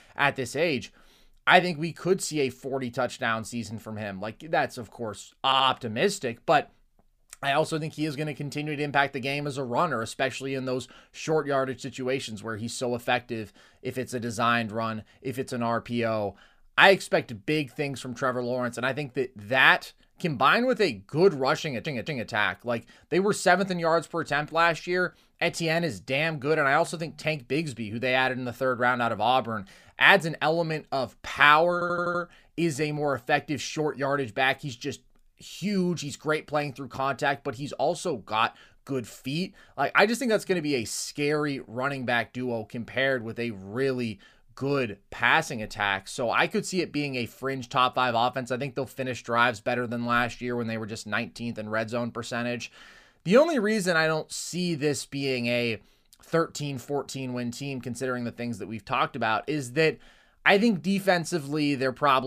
at this age. I think we could see a 40 touchdown season from him. Like, that's, of course, optimistic, but I also think he is going to continue to impact the game as a runner, especially in those short yardage situations where he's so effective if it's a designed run, if it's an RPO. I expect big things from Trevor Lawrence. And I think that that combined with a good rushing attack, like, they were seventh in yards per attempt last year. Etienne is damn good. And I also think Tank Bigsby, who they added in the third round out of Auburn. Adds an element of power, is a more effective short yardage back. He's just huge. He's great playing through contact, but he's also got good feet. Like, I just think that's going to be a scary running back duo compared with a really good passing attack. So, I could see it being a fringe top five offense. I think they'll finish drives better than last year when they were just 19th in red zone percentage. The only reason I don't see this being a 13 14 win team, considering the things that we've talked about, is that. I think defensively, they're